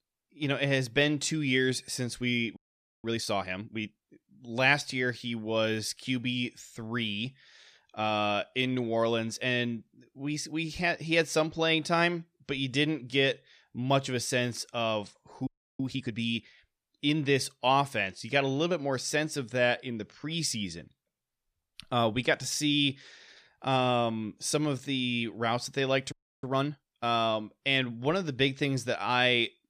you know it has been two years since we really saw him. We last year he was QB three uh, in New Orleans, and we we had he had some playing time, but you didn't get much of a sense of who he could be. In this offense, you got a little bit more sense of that in the preseason. Uh, we got to see um, some of the routes that they like to run. Um, and one of the big things that I